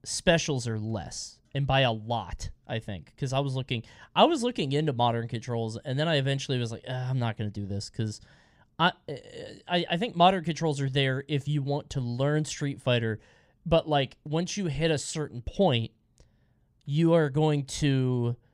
specials are less and by a lot I think cuz I was looking I was looking into modern controls and then I eventually was like I'm not going to do this cuz I I I think modern controls are there if you want to learn Street Fighter but like once you hit a certain point you are going to